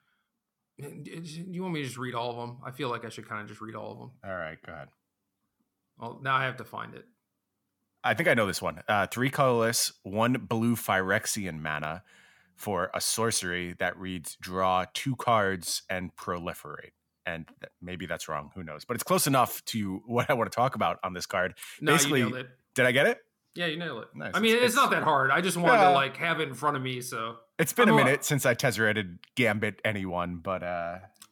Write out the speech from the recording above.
You want me to just read all of them? I feel like I should kind of just read all of them. All right, go ahead. Well, now I have to find it. I think I know this one. Uh, three colorless 1 blue Phyrexian mana for a sorcery that reads draw two cards and proliferate. And th- maybe that's wrong, who knows. But it's close enough to what I want to talk about on this card. No, Basically, it. did I get it? Yeah, you nailed it. Nice. I mean, it's, it's, it's not that hard. I just wanted no. to like have it in front of me, so it's been I'm a minute a, since I tethered Gambit anyone, but.